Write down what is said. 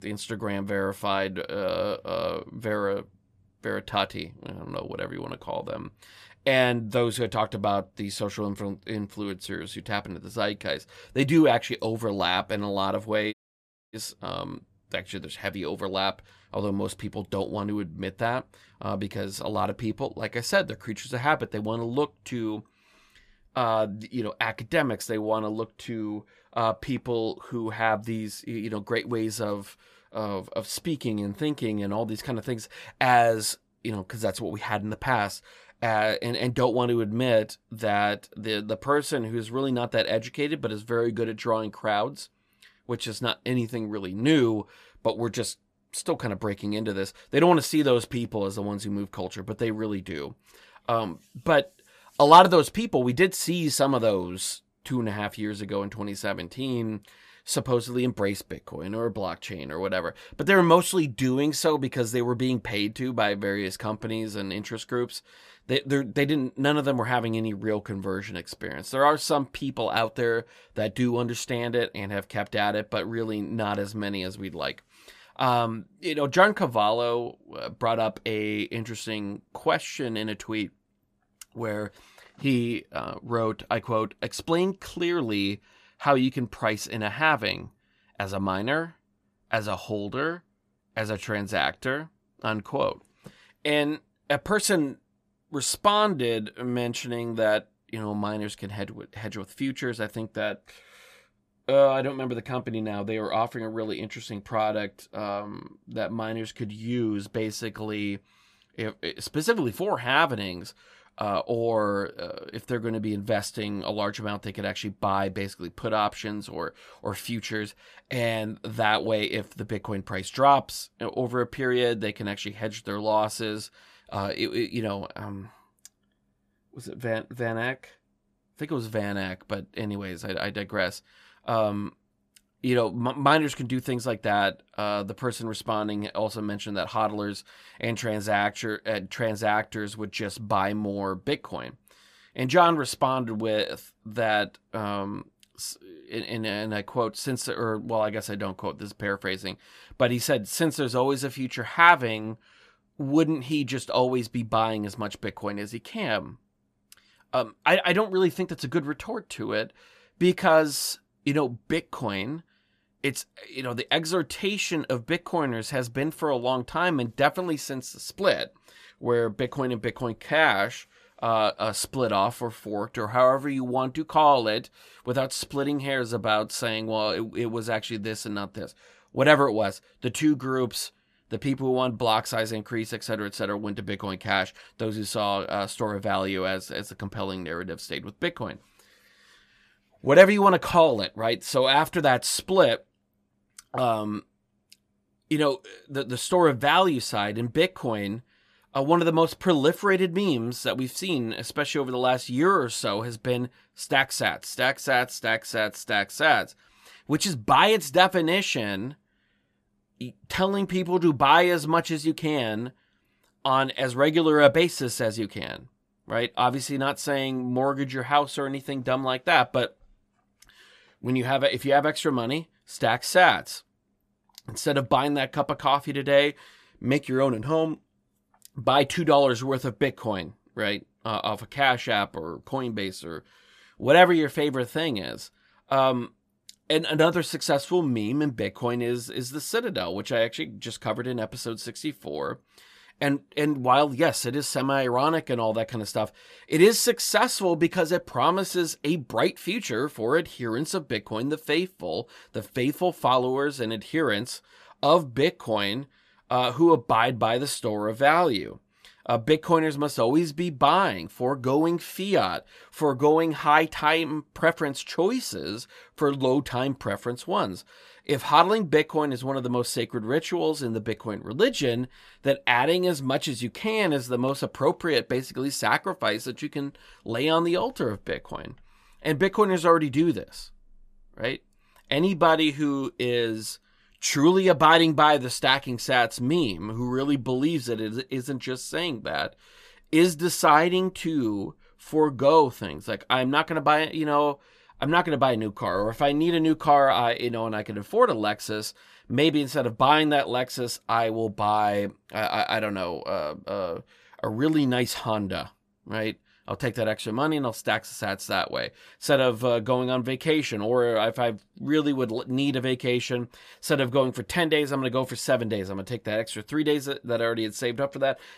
the Instagram verified uh, uh, Vera, veritati, I don't know whatever you want to call them and those who had talked about the social influ- influencers who tap into the zeitgeist they do actually overlap in a lot of ways um, actually there's heavy overlap although most people don't want to admit that uh, because a lot of people like i said they're creatures of habit they want to look to uh, you know academics they want to look to uh, people who have these you know great ways of of of speaking and thinking and all these kind of things as you know because that's what we had in the past uh, and, and don't want to admit that the, the person who's really not that educated, but is very good at drawing crowds, which is not anything really new, but we're just still kind of breaking into this. They don't want to see those people as the ones who move culture, but they really do. Um, but a lot of those people, we did see some of those two and a half years ago in 2017. Supposedly embrace Bitcoin or blockchain or whatever, but they were mostly doing so because they were being paid to by various companies and interest groups. They they didn't none of them were having any real conversion experience. There are some people out there that do understand it and have kept at it, but really not as many as we'd like. Um, You know, John Cavallo brought up a interesting question in a tweet where he uh, wrote, "I quote: Explain clearly." how you can price in a halving as a miner as a holder as a transactor unquote and a person responded mentioning that you know miners can hedge with, hedge with futures i think that uh, i don't remember the company now they were offering a really interesting product um, that miners could use basically if, specifically for halvings uh, or uh, if they're going to be investing a large amount, they could actually buy basically put options or or futures, and that way, if the Bitcoin price drops over a period, they can actually hedge their losses. Uh, it, it, you know um, was it Van Vanek? I think it was Vanek, but anyways, I, I digress. Um, you know, miners can do things like that. Uh, the person responding also mentioned that hodlers and, transactor- and transactors would just buy more bitcoin. and john responded with that, um, and, and i quote, since, or well, i guess i don't quote, this is paraphrasing, but he said, since there's always a future having, wouldn't he just always be buying as much bitcoin as he can? Um, I, I don't really think that's a good retort to it, because, you know, bitcoin, it's, you know, the exhortation of bitcoiners has been for a long time, and definitely since the split, where bitcoin and bitcoin cash uh, uh, split off or forked or however you want to call it, without splitting hairs about saying, well, it, it was actually this and not this, whatever it was, the two groups, the people who want block size increase, etc., cetera, etc., cetera, went to bitcoin cash. those who saw uh, store of value as as a compelling narrative stayed with bitcoin. whatever you want to call it, right? so after that split, um, you know the the store of value side in Bitcoin. Uh, one of the most proliferated memes that we've seen, especially over the last year or so, has been "stacksats, stacksats, stack sats, stack stack stack which is by its definition telling people to buy as much as you can on as regular a basis as you can. Right? Obviously, not saying mortgage your house or anything dumb like that, but when you have a, if you have extra money. Stack sats instead of buying that cup of coffee today, make your own at home. Buy two dollars worth of Bitcoin right uh, off a cash app or Coinbase or whatever your favorite thing is. Um, and another successful meme in Bitcoin is is the Citadel, which I actually just covered in episode sixty four. And and while yes, it is semi-ironic and all that kind of stuff, it is successful because it promises a bright future for adherents of Bitcoin the faithful, the faithful followers and adherents of Bitcoin uh, who abide by the store of value. Uh, Bitcoiners must always be buying foregoing fiat, foregoing high-time preference choices for low-time preference ones. If hodling Bitcoin is one of the most sacred rituals in the Bitcoin religion, that adding as much as you can is the most appropriate, basically sacrifice that you can lay on the altar of Bitcoin, and Bitcoiners already do this, right? Anybody who is truly abiding by the stacking sats meme, who really believes that it is, isn't just saying that, is deciding to forego things like I'm not going to buy, you know. I'm not going to buy a new car or if I need a new car I you know and I can afford a Lexus maybe instead of buying that Lexus I will buy I I, I don't know uh, uh, a really nice Honda right I'll take that extra money and I'll stack the sats that way instead of uh, going on vacation or if I really would need a vacation instead of going for 10 days I'm going to go for 7 days I'm going to take that extra 3 days that I already had saved up for that